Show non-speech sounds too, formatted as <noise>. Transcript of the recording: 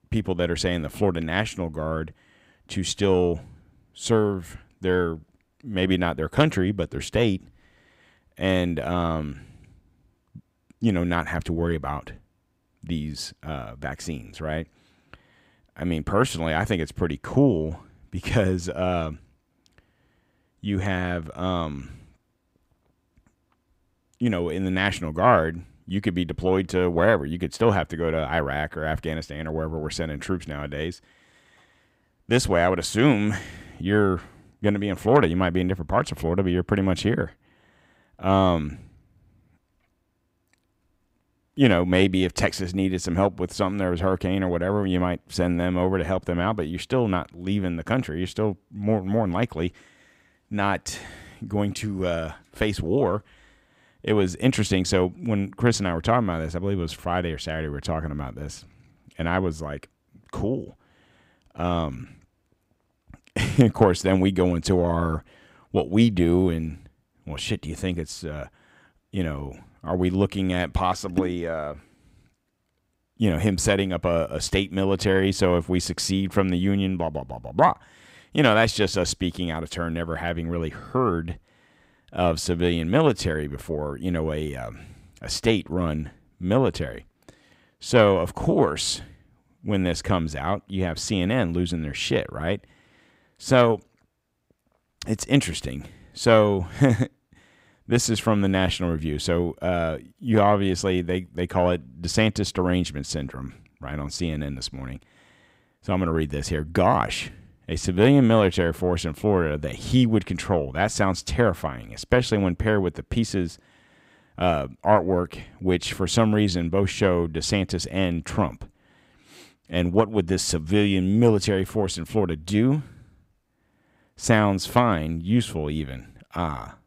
people that are saying the Florida National Guard to still serve their maybe not their country but their state. And, um, you know, not have to worry about these uh, vaccines, right? I mean, personally, I think it's pretty cool because uh, you have, um, you know, in the National Guard, you could be deployed to wherever. You could still have to go to Iraq or Afghanistan or wherever we're sending troops nowadays. This way, I would assume you're going to be in Florida. You might be in different parts of Florida, but you're pretty much here um you know maybe if texas needed some help with something there was hurricane or whatever you might send them over to help them out but you're still not leaving the country you're still more more than likely not going to uh face war it was interesting so when chris and i were talking about this i believe it was friday or saturday we were talking about this and i was like cool um of course then we go into our what we do and well, shit. Do you think it's, uh, you know, are we looking at possibly, uh, you know, him setting up a, a state military? So if we succeed from the union, blah blah blah blah blah. You know, that's just us speaking out of turn, never having really heard of civilian military before. You know, a um, a state run military. So of course, when this comes out, you have CNN losing their shit, right? So it's interesting. So. <laughs> This is from the National Review. So, uh, you obviously, they, they call it DeSantis derangement syndrome, right, on CNN this morning. So, I'm going to read this here. Gosh, a civilian military force in Florida that he would control. That sounds terrifying, especially when paired with the pieces, uh, artwork, which for some reason both show DeSantis and Trump. And what would this civilian military force in Florida do? Sounds fine, useful even. Ah.